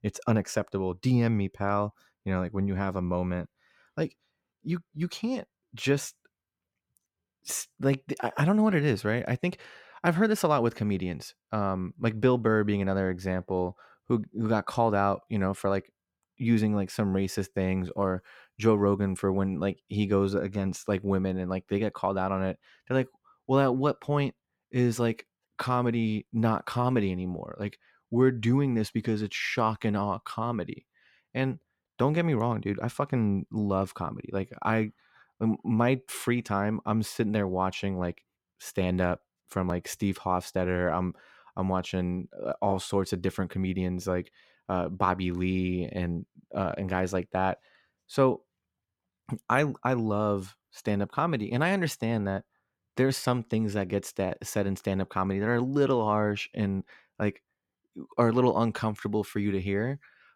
it's unacceptable dm me pal you know like when you have a moment like you you can't just like i don't know what it is right i think I've heard this a lot with comedians um, like Bill Burr being another example who, who got called out, you know, for like using like some racist things or Joe Rogan for when like he goes against like women and like they get called out on it. They're like, well, at what point is like comedy not comedy anymore? Like we're doing this because it's shock and awe comedy. And don't get me wrong, dude. I fucking love comedy. Like I, my free time, I'm sitting there watching like stand up from like Steve Hofstetter. I'm I'm watching all sorts of different comedians like uh, Bobby Lee and uh, and guys like that. So I I love stand-up comedy and I understand that there's some things that get st- said in stand-up comedy that are a little harsh and like are a little uncomfortable for you to hear,